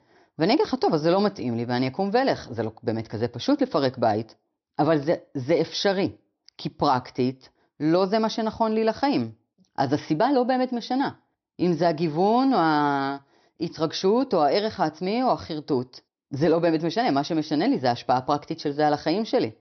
ואני אגיד לך, טוב, אז זה לא מתאים לי ואני אקום ואלך. זה לא באמת כזה פשוט לפרק בית, אבל זה, זה אפשרי, כי פרקטית לא זה מה שנכון לי לחיים. אז הסיבה לא באמת משנה. אם זה הגיוון, או ההתרגשות, או הערך העצמי, או החרטוט. זה לא באמת משנה, מה שמשנה לי זה ההשפעה הפרקטית של זה על החיים שלי.